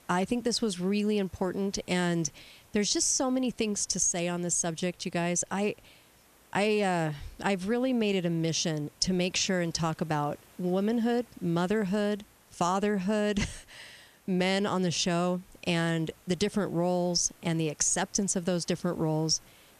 I think this was really important and there's just so many things to say on this subject you guys. I I uh, I've really made it a mission to make sure and talk about womanhood, motherhood, fatherhood, men on the show, and the different roles and the acceptance of those different roles.